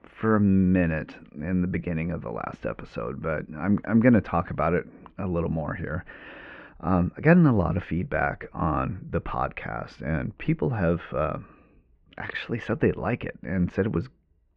for a minute in the beginning of the last episode but i'm, I'm going to talk about it a little more here um, i've gotten a lot of feedback on the podcast and people have uh, actually said they like it and said it was